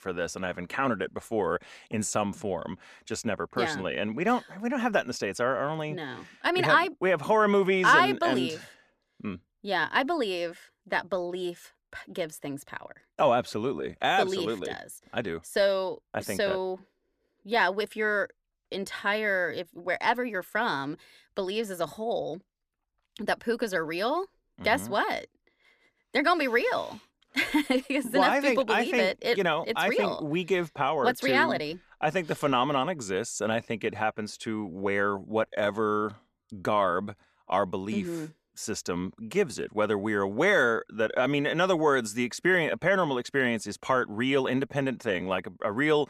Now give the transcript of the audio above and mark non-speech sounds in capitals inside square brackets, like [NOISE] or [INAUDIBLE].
for this and i've encountered it before in some form just never personally yeah. and we don't we don't have that in the states Our, our only no i mean we have, i we have horror movies and, i believe and, mm. yeah i believe that belief p- gives things power oh absolutely belief absolutely does. i do so I think so that. Yeah, if your entire if wherever you're from believes as a whole that pukas are real, mm-hmm. guess what? They're gonna be real [LAUGHS] because well, enough I people think, believe I think, it, it. You know, it's I real. Think we give power. What's well, reality? I think the phenomenon exists, and I think it happens to wear whatever garb our belief. Mm-hmm system gives it whether we're aware that i mean in other words the experience a paranormal experience is part real independent thing like a, a real